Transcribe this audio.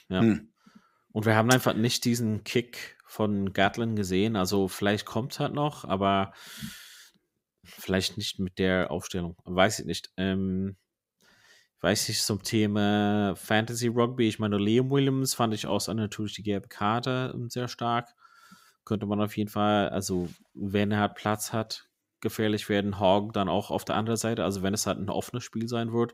Und wir haben einfach nicht diesen Kick von Gatlin gesehen. Also vielleicht kommt es halt noch, aber vielleicht nicht mit der Aufstellung. Weiß ich nicht. Ähm, weiß ich zum Thema Fantasy Rugby. Ich meine, Liam Williams fand ich auch natürlich die gelbe Karte sehr stark könnte man auf jeden Fall, also wenn er Platz hat, gefährlich werden. Hogan dann auch auf der anderen Seite, also wenn es halt ein offenes Spiel sein wird,